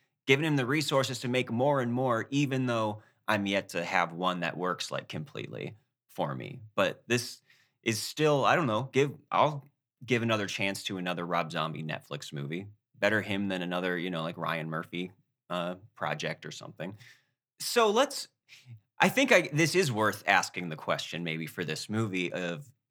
giving him the resources to make more and more even though i'm yet to have one that works like completely for me but this is still i don't know give i'll give another chance to another rob zombie netflix movie better him than another you know like ryan murphy uh project or something so let's i think i this is worth asking the question maybe for this movie of